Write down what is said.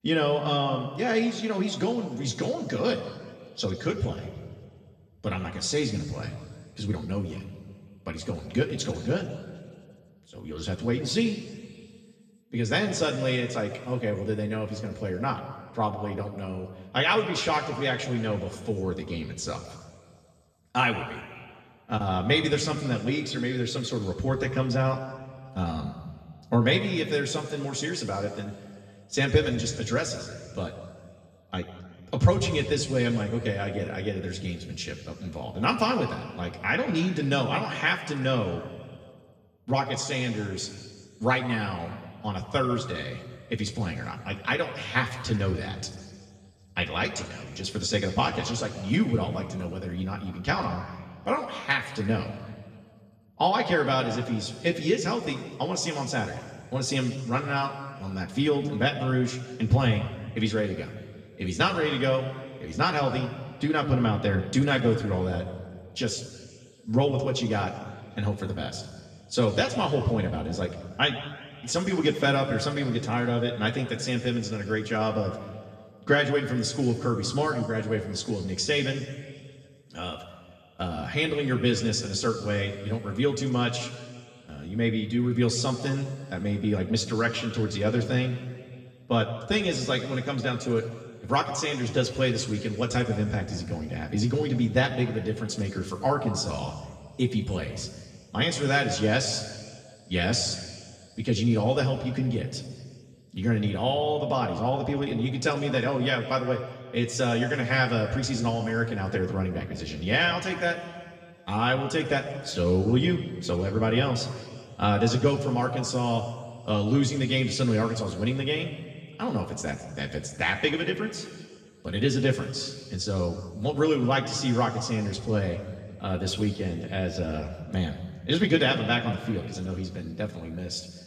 you know, um, yeah, he's, you know, he's going, he's going good. So he could play, but I'm not gonna say he's gonna play because we don't know yet. But he's going good, it's going good. So you'll just have to wait and see. Because then suddenly it's like, okay, well, did they know if he's gonna play or not? Probably don't know. I, I would be shocked if we actually know before the game itself. I would be. Uh, maybe there's something that leaks, or maybe there's some sort of report that comes out, um, or maybe if there's something more serious about it, then Sam Pittman just addresses it. But like approaching it this way, I'm like, okay, I get it. I get it. There's gamesmanship involved, and I'm fine with that. Like, I don't need to know. I don't have to know Rocket Sanders right now on a Thursday. If he's playing or not, like I don't have to know that. I'd like to know just for the sake of the podcast, just like you would all like to know whether or not you can count on him. But I don't have to know. All I care about is if he's if he is healthy. I want to see him on Saturday. I want to see him running out on that field in Baton Rouge and playing. If he's ready to go. If he's not ready to go. If he's not healthy, do not put him out there. Do not go through all that. Just roll with what you got and hope for the best. So that's my whole point about it, is like I some people get fed up or some people get tired of it and i think that sam Pittman's done a great job of graduating from the school of kirby smart who graduated from the school of nick saban of uh, handling your business in a certain way you don't reveal too much uh, you maybe do reveal something that may be like misdirection towards the other thing but the thing is is like when it comes down to it if rocket sanders does play this weekend what type of impact is he going to have is he going to be that big of a difference maker for arkansas if he plays my answer to that is yes yes because you need all the help you can get. You're going to need all the bodies, all the people. And you can tell me that, oh, yeah, by the way, it's, uh, you're going to have a preseason All American out there at the running back position. Yeah, I'll take that. I will take that. So will you. So will everybody else. Uh, does it go from Arkansas uh, losing the game to suddenly Arkansas is winning the game? I don't know if it's, that, if it's that big of a difference, but it is a difference. And so, really would like to see Rocket Sanders play uh, this weekend as a uh, man. It'd just be good to have him back on the field because I know he's been definitely missed.